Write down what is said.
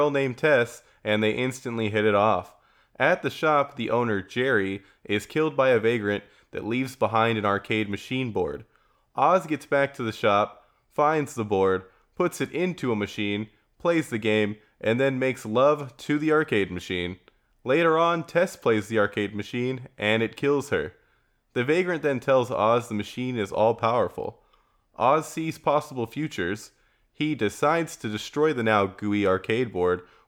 named Tess and they instantly hit it off. At the shop, the owner, Jerry, is killed by a vagrant that leaves behind an arcade machine board. Oz gets back to the shop, finds the board, puts it into a machine, plays the game, and then makes love to the arcade machine. Later on, Tess plays the arcade machine and it kills her. The vagrant then tells Oz the machine is all powerful. Oz sees possible futures. He decides to destroy the now gooey arcade board,